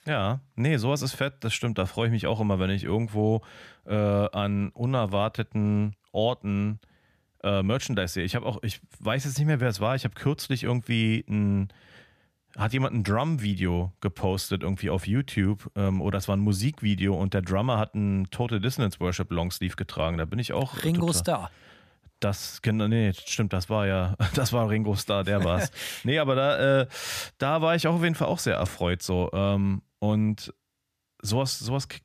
Ja, nee, sowas ist fett, das stimmt. Da freue ich mich auch immer, wenn ich irgendwo äh, an unerwarteten Orten äh, Merchandise sehe. Ich habe auch, ich weiß jetzt nicht mehr, wer es war. Ich habe kürzlich irgendwie ein, hat jemand ein Drum-Video gepostet, irgendwie auf YouTube, ähm, oder es war ein Musikvideo und der Drummer hat ein Total dissonance worship Longsleeve getragen. Da bin ich auch. Ringo total- Star. Das nee, stimmt, das war ja, das war Ringo Star, der war's. nee, aber da äh, da war ich auch auf jeden Fall auch sehr erfreut. so. Ähm, und sowas, sowas